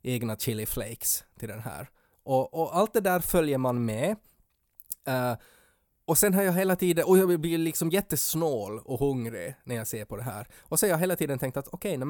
egna chili flakes till den här. Och, och allt det där följer man med. Uh, och sen har jag hela tiden, och jag blir liksom jättesnål och hungrig när jag ser på det här. Och så har jag hela tiden tänkt att okej,